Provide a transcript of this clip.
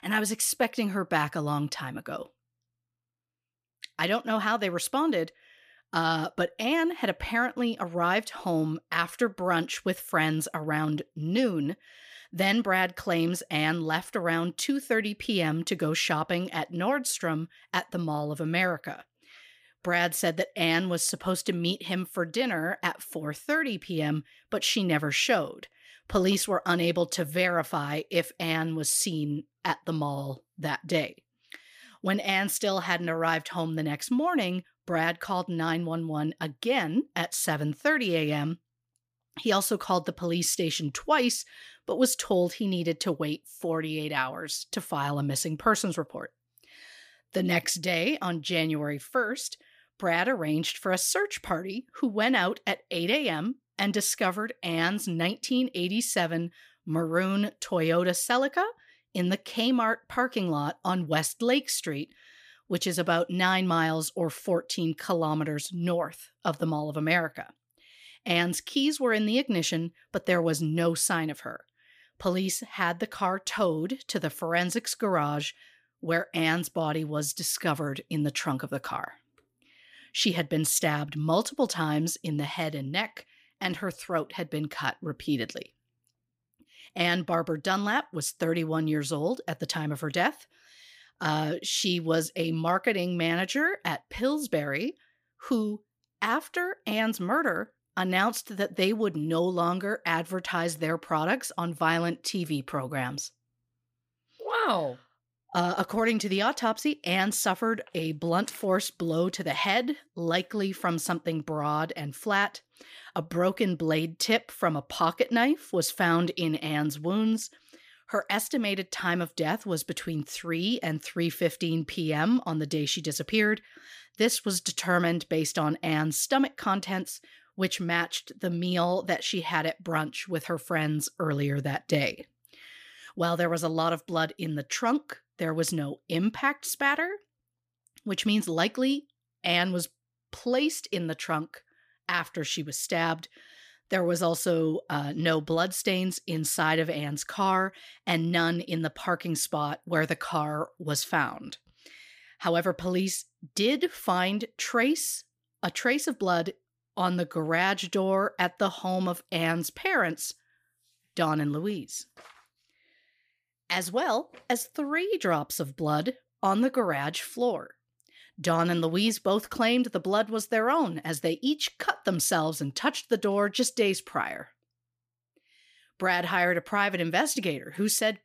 and I was expecting her back a long time ago. I don’t know how they responded, uh, but Anne had apparently arrived home after brunch with friends around noon. Then Brad claims Anne left around 2:30 pm to go shopping at Nordstrom at the Mall of America. Brad said that Anne was supposed to meet him for dinner at 4:30 p.m., but she never showed. Police were unable to verify if Anne was seen at the mall that day. When Anne still hadn't arrived home the next morning, Brad called 911 again at 7:30 a.m. He also called the police station twice, but was told he needed to wait 48 hours to file a missing persons report. The next day, on January 1st. Brad arranged for a search party who went out at 8 a.m. and discovered Anne's 1987 maroon Toyota Celica in the Kmart parking lot on West Lake Street, which is about 9 miles or 14 kilometers north of the Mall of America. Anne's keys were in the ignition, but there was no sign of her. Police had the car towed to the forensics garage where Anne's body was discovered in the trunk of the car she had been stabbed multiple times in the head and neck and her throat had been cut repeatedly anne barbara dunlap was thirty-one years old at the time of her death uh, she was a marketing manager at pillsbury who after anne's murder announced that they would no longer advertise their products on violent tv programs. wow. Uh, according to the autopsy anne suffered a blunt force blow to the head likely from something broad and flat a broken blade tip from a pocket knife was found in anne's wounds her estimated time of death was between 3 and 3.15 p.m on the day she disappeared this was determined based on anne's stomach contents which matched the meal that she had at brunch with her friends earlier that day while there was a lot of blood in the trunk. There was no impact spatter, which means likely Anne was placed in the trunk after she was stabbed. There was also uh, no bloodstains inside of Anne's car and none in the parking spot where the car was found. However, police did find trace—a trace of blood on the garage door at the home of Anne's parents, Don and Louise as well as 3 drops of blood on the garage floor don and louise both claimed the blood was their own as they each cut themselves and touched the door just days prior brad hired a private investigator who said